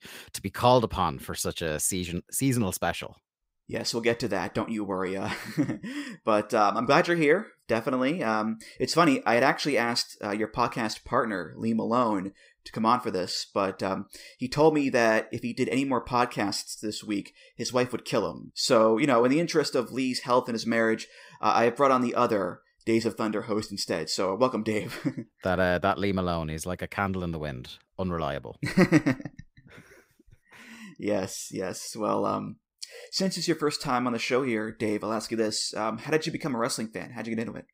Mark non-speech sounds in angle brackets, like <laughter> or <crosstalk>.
to be called upon for such a season- seasonal special. Yes, we'll get to that. Don't you worry. Uh, <laughs> but um, I'm glad you're here. Definitely. Um, it's funny. I had actually asked uh, your podcast partner, Lee Malone, to come on for this, but um, he told me that if he did any more podcasts this week, his wife would kill him. So, you know, in the interest of Lee's health and his marriage, uh, I have brought on the other Days of Thunder host instead. So welcome, Dave. <laughs> that, uh, that Lee Malone is like a candle in the wind, unreliable. <laughs> yes, yes. Well, um, since it's your first time on the show here, Dave, I'll ask you this: um, How did you become a wrestling fan? How would you get into it?